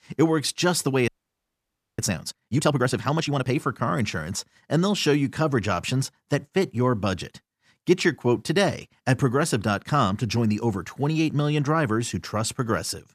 It works just the way it sounds. You tell Progressive how much you want to pay for car insurance, and they'll show you coverage options that fit your budget. Get your quote today at progressive.com to join the over 28 million drivers who trust Progressive.